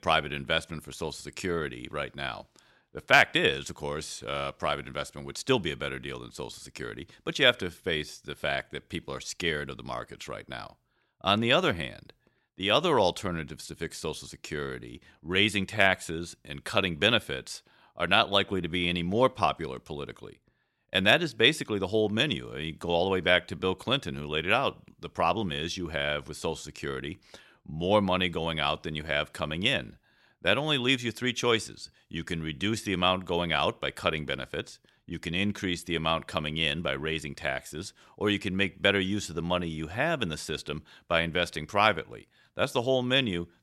private investment for Social Security right now. The fact is, of course, uh, private investment would still be a better deal than Social Security, but you have to face the fact that people are scared of the markets right now. On the other hand, the other alternatives to fix Social Security, raising taxes and cutting benefits, are not likely to be any more popular politically. And that is basically the whole menu. I mean, you go all the way back to Bill Clinton, who laid it out. The problem is you have with Social Security more money going out than you have coming in. That only leaves you three choices. You can reduce the amount going out by cutting benefits, you can increase the amount coming in by raising taxes, or you can make better use of the money you have in the system by investing privately. That's the whole menu.